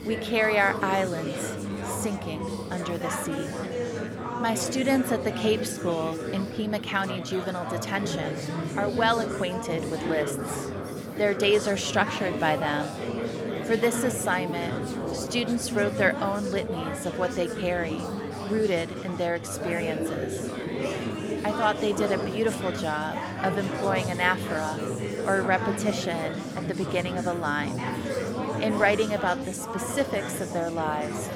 We carry our islands sinking under the sea. My students at the Cape School in Pima County Juvenile Detention are well acquainted with lists. Their days are structured by them. For this assignment, students wrote their own litanies of what they carry, rooted in their experiences. I thought they did a beautiful job of employing anaphora or a repetition at the beginning of a line. In writing about the specifics of their lives,